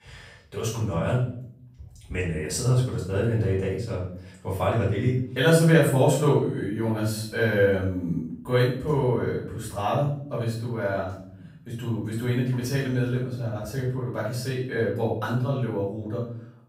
var sgu nøjeren. Men øh, jeg sidder og sgu da stadig den dag i dag, så hvor farligt var det lige? Ellers så vil jeg foreslå, Jonas, øh, gå ind på, øh, på Strava, og hvis du, er, hvis, du, hvis du er en af de betalte medlemmer, så er jeg ret sikker på, at du bare kan se, øh, hvor andre løber ruter.